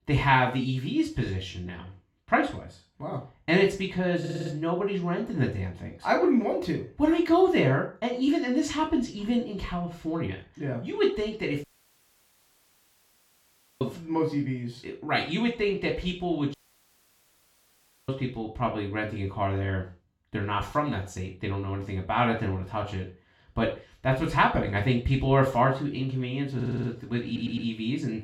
they have the ev's position now price wise wow and it's because nobody's renting the damn things i wouldn't want to when i go there and even and this happens even in california yeah you would think that if of most EVs, right? You would think that people would just most people probably renting a car there. They're not from that state. They don't know anything about it. They don't want to touch it. But that's what's happening. I think people are far too inconvenienced with with EVs, and